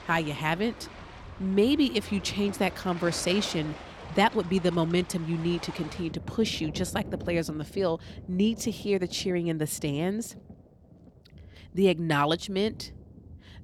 how you haven't maybe if you change that conversation that would be the momentum you need to continue to push you just like the players on the field need to hear the cheering in the stands the acknowledgement